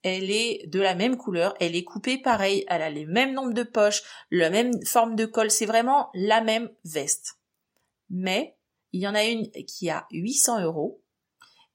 elle est de la même couleur, elle est coupée pareille, elle a les mêmes nombres de poches, la même forme de col, c'est vraiment la même veste. Mais il y en a une qui a 800 euros